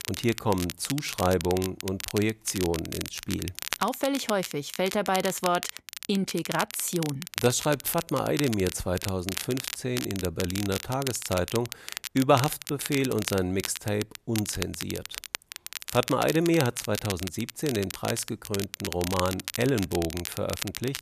und hier kommen Zuschreibungen und Projektionen ins Spiel. Auffällig häufig fällt dabei das Wort Integration. Das schreibt Fatma Eidemir 2015 in der Berliner Tageszeitung über Haftbefehl und sein Mixtape Unzensiert. Fatma Eidemir hat 2017 den preisgekrönten Roman Ellenbogen